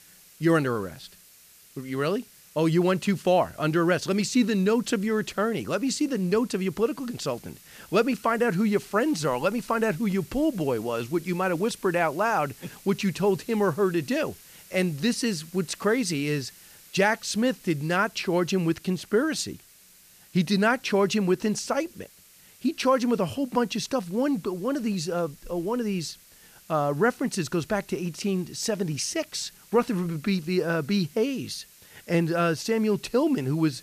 You're under arrest. You really? Oh, you went too far. Under arrest. Let me see the notes of your attorney. Let me see the notes of your political consultant. Let me find out who your friends are. Let me find out who your pool boy was. What you might have whispered out loud. What you told him or her to do. And this is what's crazy is Jack Smith did not charge him with conspiracy. He did not charge him with incitement. He charged him with a whole bunch of stuff. One one of these uh, one of these uh, references goes back to 1876. Rutherford B. B., B. Hayes and uh, Samuel Tillman, who was